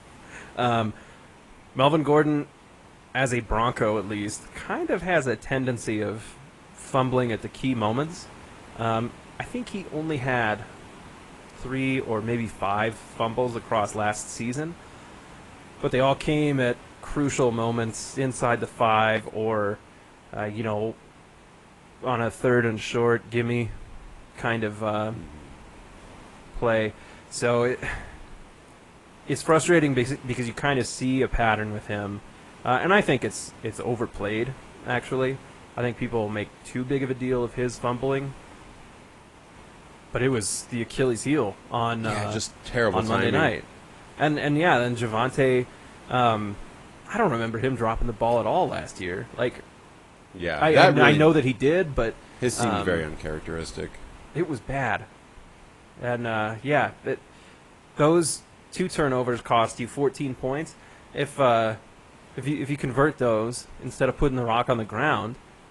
Um, Melvin Gordon, as a Bronco at least, kind of has a tendency of fumbling at the key moments. Um, I think he only had three or maybe five fumbles across last season, but they all came at crucial moments inside the five or, uh, you know, on a third and short, gimme, kind of uh, mm-hmm. play. So it, it's frustrating because, because you kind of see a pattern with him, uh, and I think it's it's overplayed. Actually, I think people make too big of a deal of his fumbling, but it was the Achilles' heel on yeah, uh, just terrible on Monday night, and and yeah, then Javante, um, I don't remember him dropping the ball at all last year, like. Yeah, I, I, really I know that he did, but his seemed um, very uncharacteristic. It was bad, and uh, yeah, it, those two turnovers cost you 14 points. If uh, if you if you convert those instead of putting the rock on the ground,